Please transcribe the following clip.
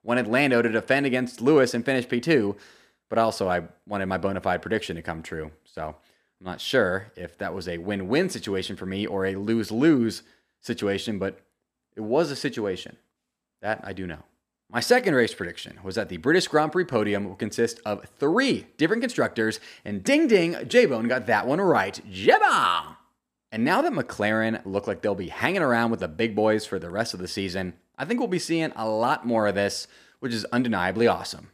wanted lando to defend against lewis and finish p2 but also i wanted my bona fide prediction to come true so not sure if that was a win-win situation for me or a lose-lose situation, but it was a situation that I do know. My second race prediction was that the British Grand Prix Podium will consist of three different constructors, and ding ding, J-Bone got that one right. Jebba! And now that McLaren look like they'll be hanging around with the big boys for the rest of the season, I think we'll be seeing a lot more of this, which is undeniably awesome.